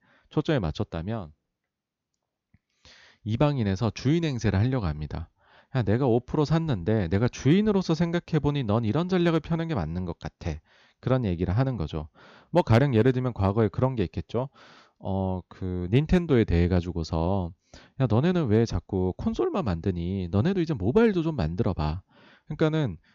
초점에 맞췄다면, 이방인에서 주인 행세를 하려고 합니다. 야, 내가 5% 샀는데, 내가 주인으로서 생각해보니 넌 이런 전략을 펴는 게 맞는 것 같아. 그런 얘기를 하는 거죠. 뭐, 가령 예를 들면 과거에 그런 게 있겠죠. 어, 그, 닌텐도에 대해 가지고서, 야, 너네는 왜 자꾸 콘솔만 만드니? 너네도 이제 모바일도 좀 만들어 봐. 그러니까는